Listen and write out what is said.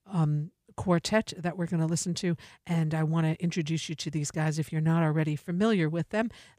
um Quartet that we're going to listen to, and I want to introduce you to these guys. If you're not already familiar with them,